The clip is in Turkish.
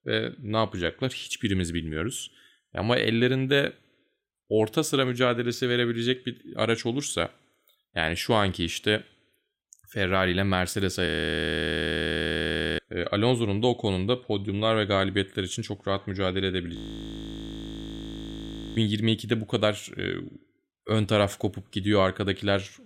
ve ne yapacaklar hiçbirimiz bilmiyoruz. Ama ellerinde orta sıra mücadelesi verebilecek bir araç olursa yani şu anki işte Ferrari ile Mercedes ayarında Alonso'nun da o konunda, podyumlar ve galibiyetler için çok rahat mücadele edebileceğini 2022'de bu kadar ön taraf kopup gidiyor, arkadakiler